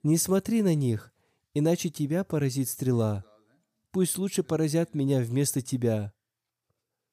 Не смотри на них, иначе тебя поразит стрела. Пусть лучше поразят меня вместо тебя».